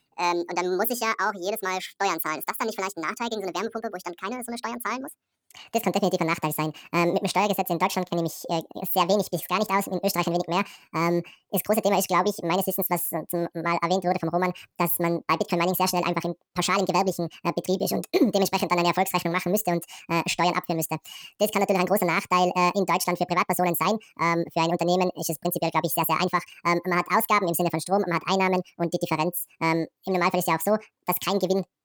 Und dann muss ich ja auch jedes Mal Steuern zahlen. Ist das dann nicht vielleicht ein Nachteil gegen so eine Wärmepumpe, wo ich dann keine so eine Steuern zahlen muss? Das kann definitiv ein Nachteil sein. Mit dem Steuergesetz in Deutschland kenne ich mich sehr wenig bis gar nicht aus, in Österreich ein wenig mehr. Das große Thema ist, glaube ich, meines Wissens, was zum Mal erwähnt wurde vom Roman, dass man bei Bitcoin-Mining sehr schnell einfach im pauschal im gewerblichen äh, Betrieb ist und dementsprechend dann eine Erfolgsrechnung machen müsste und äh, Steuern abführen müsste. Das kann natürlich ein großer Nachteil äh, in Deutschland für Privatpersonen sein. Ähm, für ein Unternehmen ist es prinzipiell, glaube ich, sehr, sehr einfach. Ähm, man hat Ausgaben im Sinne von Strom, man hat Einnahmen und die Differenz ähm, im Normalfall ist es ja auch so, dass kein Gewinn